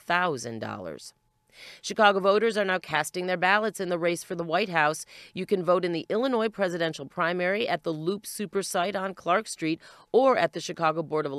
thousand dollars. Chicago voters are now casting their ballots in the race for the White House. You can vote in the Illinois presidential primary at the Loop Super site on Clark Street or at the Chicago Board of